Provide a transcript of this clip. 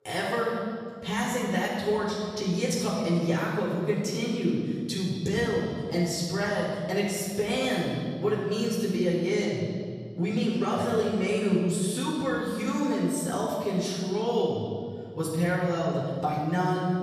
Passing that torch to Yitzchak and Yaakov, who continued to build and spread and expand what it means to be a Yid. We meet Rachel Menu, whose superhuman self-control was paralleled by none.